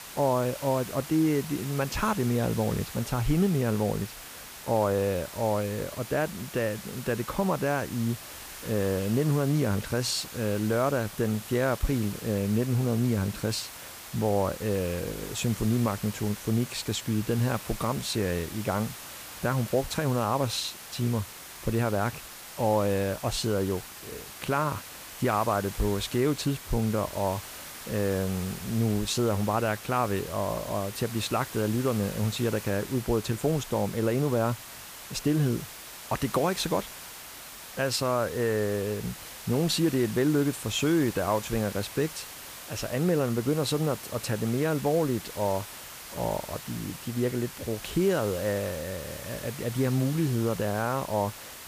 Og, og, og det, det, man tager det mere alvorligt. Man tager hende mere alvorligt. Og, øh, og, og da, da, da det kommer der i øh, 1959, øh, lørdag den 4. april øh, 1959, hvor øh, symfonimagneton skal skyde den her programserie i gang, der har hun brugt 300 arbejdstimer på det her værk, og, øh, og sidder jo klar. De arbejdede på skæve tidspunkter, og... Øhm, nu sidder hun bare der klar ved og, og til at blive slagtet af lytterne. Hun siger, at der kan udbrudde telefonstorm eller endnu værre stillhed. Og det går ikke så godt. Altså, øh, nogen siger, det er et vellykket forsøg, der aftvinger respekt. Altså, anmelderne begynder sådan at, at tage det mere alvorligt og og de, de virker lidt provokeret af, af, af de her muligheder, der er. Og